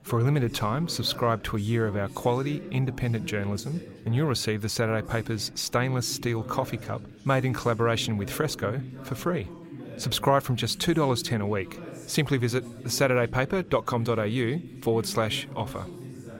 For a limited time, subscribe to a year of our quality, independent journalism, and you'll receive the Saturday Paper's stainless steel coffee cup, made in collaboration with Fresco, for free. Subscribe from just $2.10 a week. Simply visit thesaturdaypaper.com.au forward slash offer.